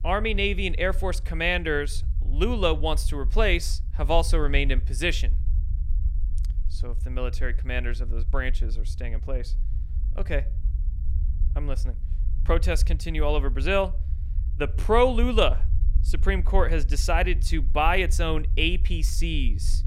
Army, Navy, and Air Force commanders Lula wants to replace have also remained in position. So if the military commanders of those branches are staying in place. Okay. I'm listening. Protests continue all over Brazil. The pro Lula. Supreme Court has decided to buy its own APCs.